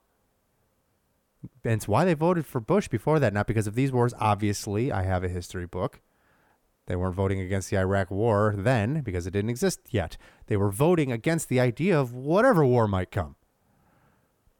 And it's why they voted for Bush before that, not because of these wars. Obviously, I have a history book. They weren't voting against the Iraq War then because it didn't exist yet. They were voting against the idea of whatever war might come.